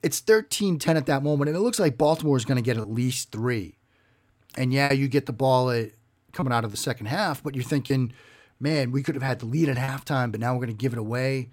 it's 13 10 at that moment. And it looks like Baltimore is going to get at least three. And yeah, you get the ball at, coming out of the second half, but you're thinking, man, we could have had the lead at halftime, but now we're going to give it away.